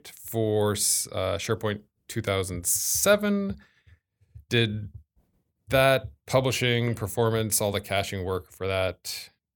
for, uh, SharePoint 2007. Did that publishing performance, all the caching work for that?